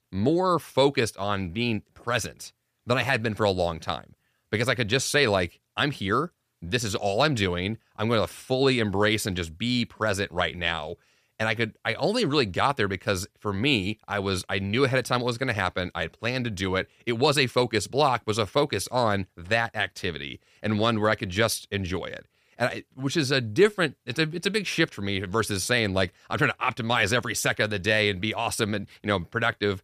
more focused on being present than I had been for a long time because I could just say like I'm here this is all I'm doing I'm going to fully embrace and just be present right now and I could I only really got there because for me I was I knew ahead of time what was going to happen I had planned to do it it was a focus block was a focus on that activity and one where I could just enjoy it and I, which is a different it's a it's a big shift for me versus saying like I'm trying to optimize every second of the day and be awesome and you know productive